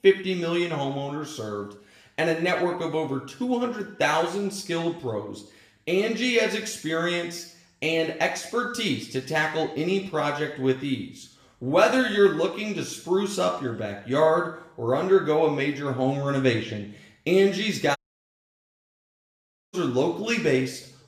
million homeowners served and a network of over 200,000 skilled pros, Angie has experience and expertise to tackle any project with ease. Whether you're looking to spruce up your backyard or undergo a major home renovation, Angie's got pros are locally based,